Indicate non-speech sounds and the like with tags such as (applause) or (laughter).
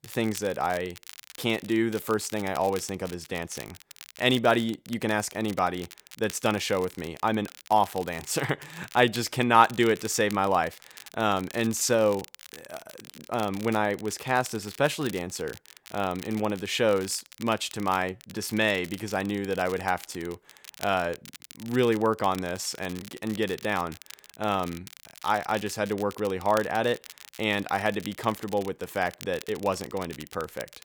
things that I can't do, the first thing I always think of is dancing. Anybody you can ask anybody that's done a show with me, I'm an awful dancer. (laughs) I just cannot do it to save my life, um, and so. Uh, um, when i was cast as a specialty dancer um, in one of the shows much to my dismay because i knew that i would have to uh really work on this and and get it down um i, I just had to work really hard at it and i had to be comfortable with the fact that it wasn't going to be perfect